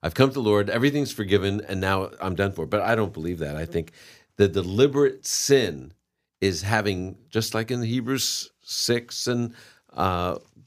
i've come to the lord everything's forgiven and now i'm done for but i don't believe that i think the deliberate sin is having just like in hebrews 6 and